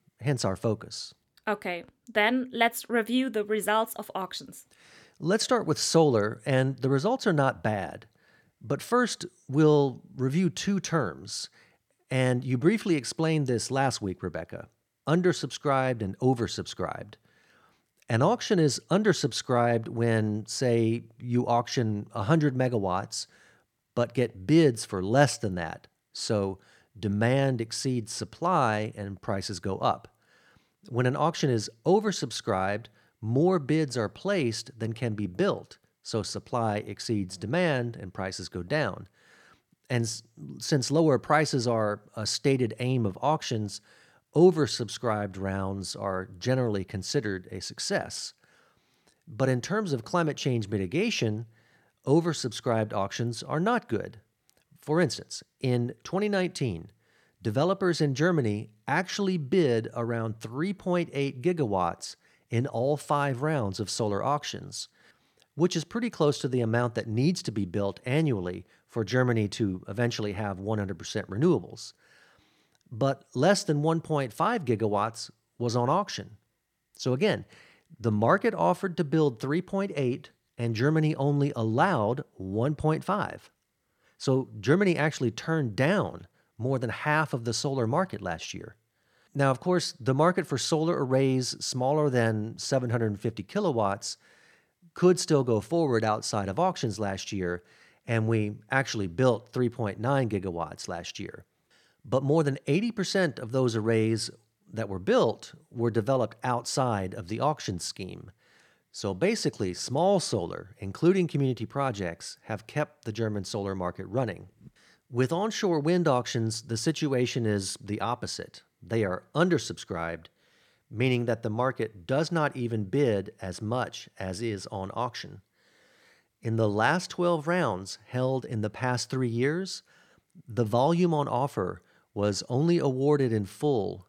hence our focus okay then let's review the results of auctions let's start with solar and the results are not bad but first we'll review two terms and you briefly explained this last week rebecca Undersubscribed and oversubscribed. An auction is undersubscribed when, say, you auction 100 megawatts but get bids for less than that. So demand exceeds supply and prices go up. When an auction is oversubscribed, more bids are placed than can be built. So supply exceeds demand and prices go down. And s- since lower prices are a stated aim of auctions, Oversubscribed rounds are generally considered a success. But in terms of climate change mitigation, oversubscribed auctions are not good. For instance, in 2019, developers in Germany actually bid around 3.8 gigawatts in all five rounds of solar auctions, which is pretty close to the amount that needs to be built annually for Germany to eventually have 100% renewables. But less than 1.5 gigawatts was on auction. So, again, the market offered to build 3.8, and Germany only allowed 1.5. So, Germany actually turned down more than half of the solar market last year. Now, of course, the market for solar arrays smaller than 750 kilowatts could still go forward outside of auctions last year, and we actually built 3.9 gigawatts last year. But more than 80% of those arrays that were built were developed outside of the auction scheme. So basically, small solar, including community projects, have kept the German solar market running. With onshore wind auctions, the situation is the opposite. They are undersubscribed, meaning that the market does not even bid as much as is on auction. In the last 12 rounds held in the past three years, the volume on offer was only awarded in full